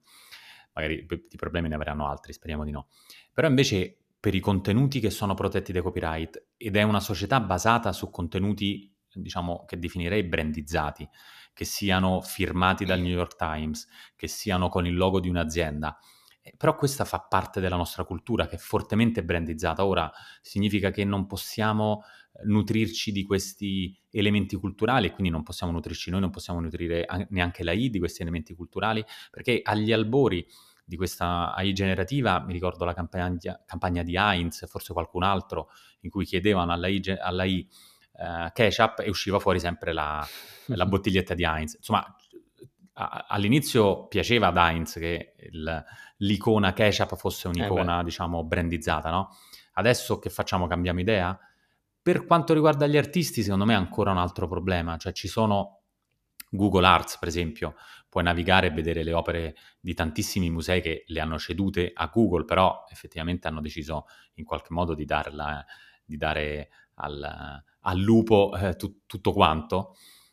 Magari i problemi ne avranno altri, speriamo di no. Però invece per i contenuti che sono protetti dai copyright ed è una società basata su contenuti, diciamo, che definirei brandizzati, che siano firmati dal New York Times, che siano con il logo di un'azienda però, questa fa parte della nostra cultura che è fortemente brandizzata. Ora significa che non possiamo nutrirci di questi elementi culturali e quindi non possiamo nutrirci noi, non possiamo nutrire neanche la I di questi elementi culturali, perché agli albori di questa AI generativa mi ricordo la campagna, campagna di Heinz, forse qualcun altro, in cui chiedevano alla I, alla I uh, ketchup e usciva fuori sempre la, la bottiglietta di Heinz. Insomma, a, all'inizio piaceva ad Heinz che il L'icona ketchup fosse un'icona eh, diciamo brandizzata. No? Adesso che facciamo? Cambiamo idea? Per quanto riguarda gli artisti, secondo me è ancora un altro problema. Cioè, ci sono Google Arts, per esempio, puoi navigare e vedere le opere di tantissimi musei che le hanno cedute a Google, però effettivamente hanno deciso in qualche modo di, darla, di dare al, al lupo eh, tu, tutto quanto